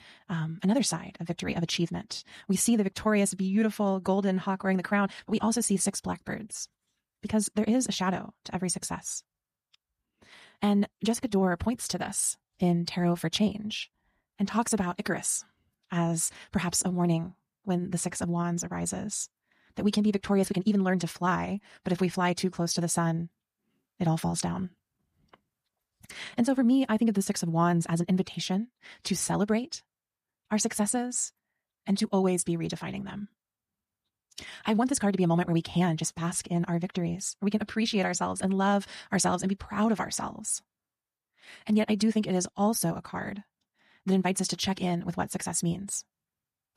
um, another side of victory, of achievement. We see the victorious, beautiful, golden hawk wearing the crown, but we also see six blackbirds, because there is a shadow to every success. And Jessica Dorr points to this in Tarot for Change and talks about Icarus as perhaps a warning when the Six of Wands arises that we can be victorious, we can even learn to fly, but if we fly too close to the sun, it all falls down. And so for me, I think of the Six of Wands as an invitation to celebrate. Our successes and to always be redefining them. I want this card to be a moment where we can just bask in our victories, where we can appreciate ourselves and love ourselves and be proud of ourselves. And yet, I do think it is also a card that invites us to check in with what success means.